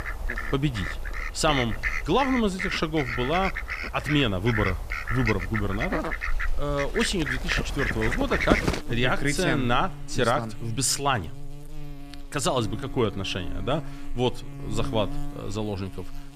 победить. Самым главным из этих шагов была отмена выбора, выборов губернаторов осенью 2004 года как По реакция на теракт Беслана. в Беслане. Казалось бы, какое отношение, да? Вот захват заложников